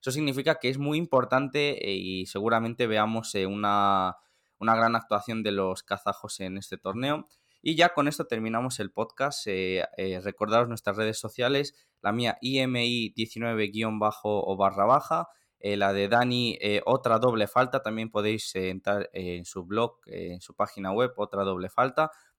Eso significa que es muy importante y seguramente veamos una, una gran actuación de los kazajos en este torneo. Y ya con esto terminamos el podcast. Eh, eh, recordaros nuestras redes sociales, la mía IMI19-bajo o barra baja, la de Dani, otra doble falta, también podéis entrar en su blog, en su página web, otra doble falta,